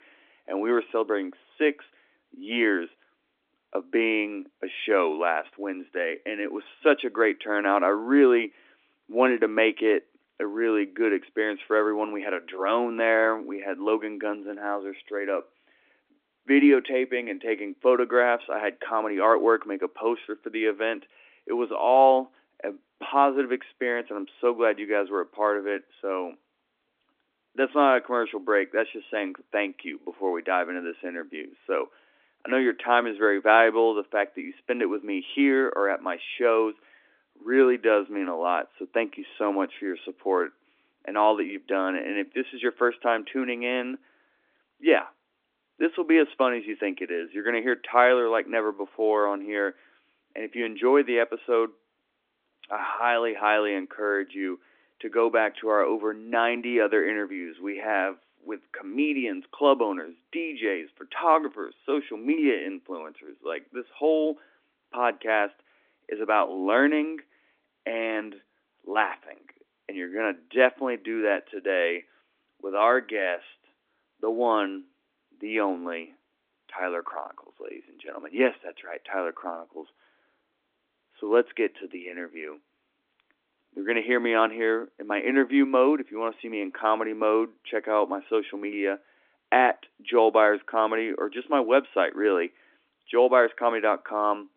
and we were celebrating six years of being a show last Wednesday. And it was such a great turnout. I really wanted to make it a really good experience for everyone. We had a drone there. We had Logan Gunzenhauser straight up videotaping and taking photographs. I had comedy artwork make a poster for the event. It was all a positive experience. And I'm so glad you guys were a part of it. So that's not a commercial break that's just saying thank you before we dive into this interview so i know your time is very valuable the fact that you spend it with me here or at my shows really does mean a lot so thank you so much for your support and all that you've done and if this is your first time tuning in yeah this will be as fun as you think it is you're going to hear tyler like never before on here and if you enjoyed the episode i highly highly encourage you to go back to our over 90 other interviews we have with comedians, club owners, DJs, photographers, social media influencers. Like this whole podcast is about learning and laughing. And you're going to definitely do that today with our guest, the one, the only Tyler Chronicles, ladies and gentlemen. Yes, that's right, Tyler Chronicles. So let's get to the interview. You're going to hear me on here in my interview mode. If you want to see me in comedy mode, check out my social media at Joel Byers Comedy or just my website really, joelbyerscomedy.com